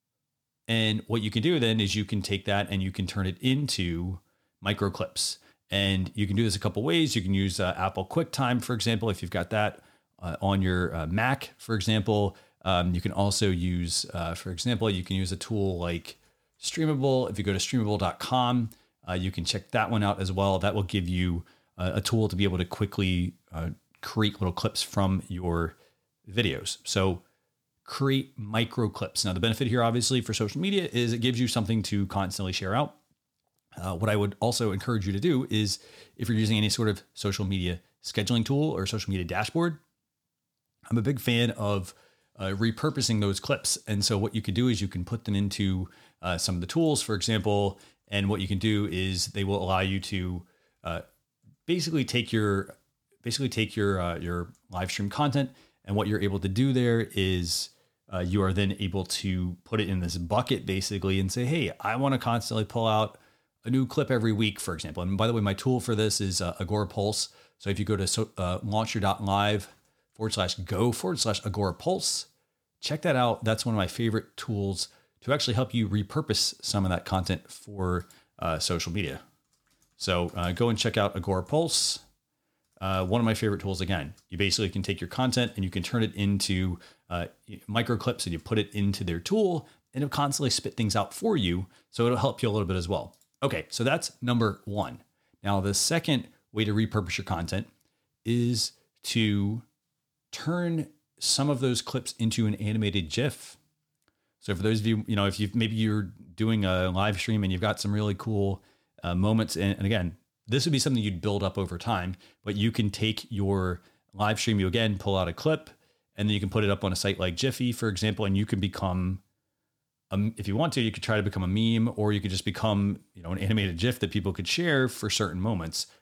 and what you can do then is you can take that and you can turn it into micro clips and you can do this a couple of ways you can use uh, apple quicktime for example if you've got that uh, on your uh, mac for example um you can also use uh, for example you can use a tool like Streamable. If you go to streamable.com, uh, you can check that one out as well. That will give you a, a tool to be able to quickly uh, create little clips from your videos. So, create micro clips. Now, the benefit here, obviously, for social media is it gives you something to constantly share out. Uh, what I would also encourage you to do is if you're using any sort of social media scheduling tool or social media dashboard, I'm a big fan of. Uh, repurposing those clips and so what you could do is you can put them into uh, some of the tools for example and what you can do is they will allow you to uh, basically take your basically take your uh, your live stream content and what you're able to do there is uh, you are then able to put it in this bucket basically and say hey i want to constantly pull out a new clip every week for example and by the way my tool for this is uh, agora pulse so if you go to uh, launch live forward slash go forward slash agora pulse check that out that's one of my favorite tools to actually help you repurpose some of that content for uh, social media so uh, go and check out agora pulse uh, one of my favorite tools again you basically can take your content and you can turn it into uh, micro clips and you put it into their tool and it'll constantly spit things out for you so it'll help you a little bit as well okay so that's number one now the second way to repurpose your content is to Turn some of those clips into an animated GIF. So, for those of you, you know, if you've maybe you're doing a live stream and you've got some really cool uh, moments, in, and again, this would be something you'd build up over time, but you can take your live stream, you again pull out a clip, and then you can put it up on a site like Jiffy, for example, and you can become um, if you want to, you could try to become a meme or you could just become, you know, an animated GIF that people could share for certain moments